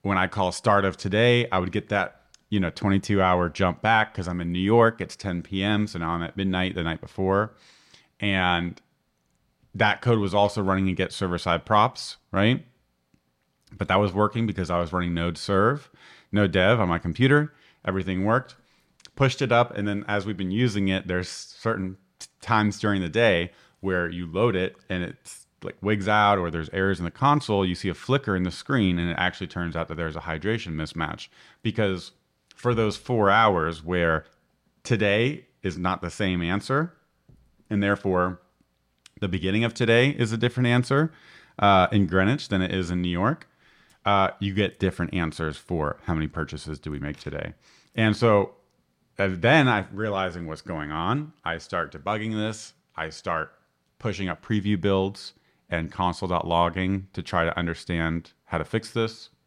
when i call start of today i would get that you know 22 hour jump back because i'm in new york it's 10 p.m so now i'm at midnight the night before and that code was also running and get server side props, right? But that was working because I was running node serve, node dev on my computer. Everything worked, pushed it up. And then, as we've been using it, there's certain t- times during the day where you load it and it's like wigs out or there's errors in the console. You see a flicker in the screen and it actually turns out that there's a hydration mismatch. Because for those four hours where today is not the same answer, and therefore the beginning of today is a different answer uh, in greenwich than it is in new york uh, you get different answers for how many purchases do we make today and so and then i realizing what's going on i start debugging this i start pushing up preview builds and console.logging to try to understand how to fix this